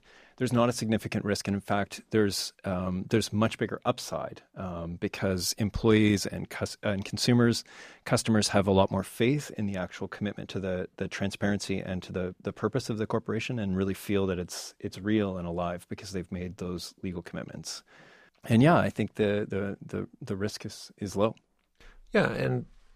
there's not a significant risk. And in fact, there's, um, there's much bigger upside um, because employees and, cu- and consumers, customers have a lot more faith in the actual commitment to the, the transparency and to the, the purpose of the corporation and really feel that it's, it's real and alive because they've made those legal commitments. And yeah, I think the, the, the, the risk is, is low. Yeah, and